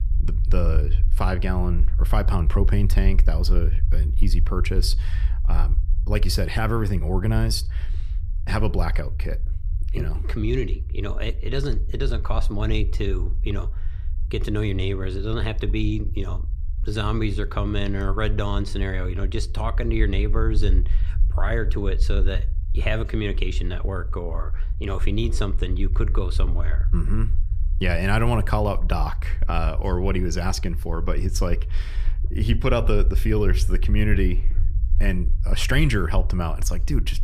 the, the five gallon or five pound propane tank that was a, an easy purchase um, like you said have everything organized have a blackout kit you in know community you know it, it doesn't it doesn't cost money to you know Get to know your neighbors. It doesn't have to be, you know, zombies are coming or a red dawn scenario. You know, just talking to your neighbors and prior to it, so that you have a communication network, or you know, if you need something, you could go somewhere. Mm-hmm. Yeah, and I don't want to call out Doc uh, or what he was asking for, but it's like he put out the, the feelers to the community, and a stranger helped him out. It's like, dude,